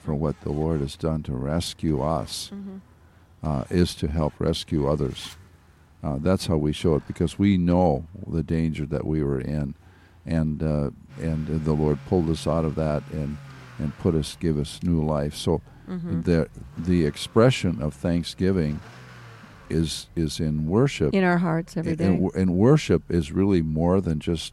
for what the Lord has done to rescue us mm-hmm. uh, is to help rescue others. Uh, that's how we show it because we know the danger that we were in, and uh, and the Lord pulled us out of that and and put us, give us new life. So mm-hmm. the the expression of thanksgiving. Is is in worship in our hearts every day. And, and, w- and worship is really more than just